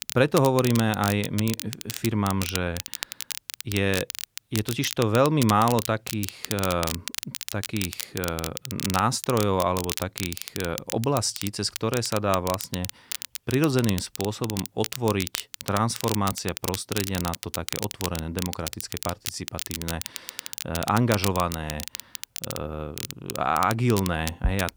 preto hovoríme aj my firmám, že je, je totiž to veľmi málo takých, uh, takých uh, nástrojov alebo takých uh, oblastí, cez ktoré sa dá vlastne prirodzeným spôsobom otvoriť transformácia prostredia na to také otvorené demokratické participatívne. E, angažované, e, agilné, aj ja,